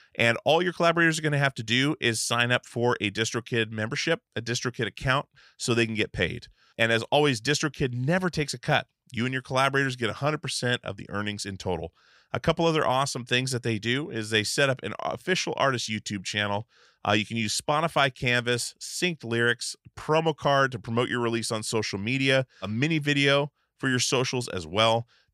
And all your collaborators are going to have to do is sign up for a DistroKid membership, a DistroKid account, so they can get paid. And as always, DistroKid never takes a cut. You and your collaborators get 100% of the earnings in total. A couple other awesome things that they do is they set up an official artist YouTube channel. Uh, you can use Spotify Canvas, synced lyrics, promo card to promote your release on social media, a mini video for your socials as well.